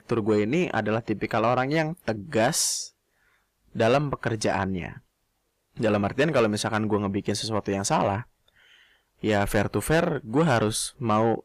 gue ini adalah tipikal orang yang tegas dalam pekerjaannya dalam artian kalau misalkan gue ngebikin sesuatu yang salah ya fair to fair gue harus mau